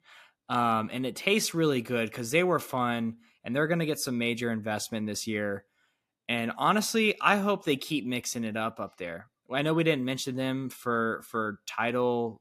um, and it tastes really good because they were fun and they're going to get some major investment this year and honestly i hope they keep mixing it up up there i know we didn't mention them for for title